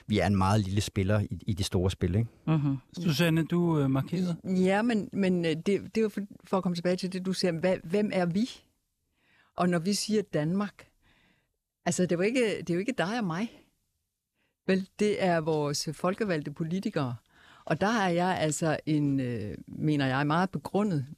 vi er en meget lille spiller i, i de store spil ikke? Mm-hmm. Susanne du øh, er ja men, men... Men det, det var for, for at komme tilbage til det, du siger, hvem er vi? Og når vi siger Danmark, altså det er jo ikke, ikke dig og mig. Vel, det er vores folkevalgte politikere. Og der er jeg altså en, mener jeg, meget begrundet